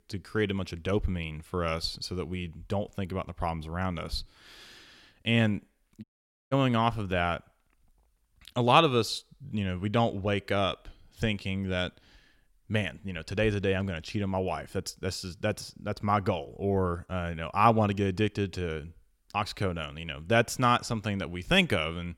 to create a bunch of dopamine for us so that we don't think about the problems around us. And going off of that, a lot of us, you know, we don't wake up thinking that man you know today's the day i'm going to cheat on my wife that's that's, just, that's, that's my goal or uh, you know i want to get addicted to oxycodone you know that's not something that we think of and